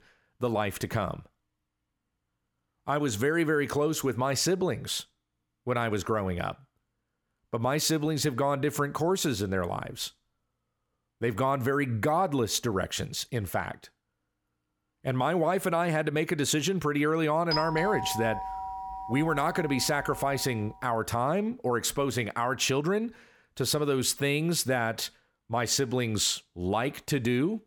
the life to come. I was very, very close with my siblings when I was growing up, but my siblings have gone different courses in their lives. They've gone very godless directions, in fact. And my wife and I had to make a decision pretty early on in our marriage that we were not going to be sacrificing our time or exposing our children to some of those things that my siblings like to do